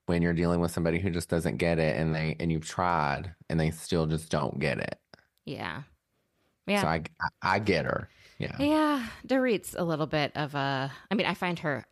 When you're dealing with somebody who just doesn't get it, and they and you've tried, and they still just don't get it, yeah, yeah. So I I get her. Yeah, yeah. Dorit's a little bit of a. I mean, I find her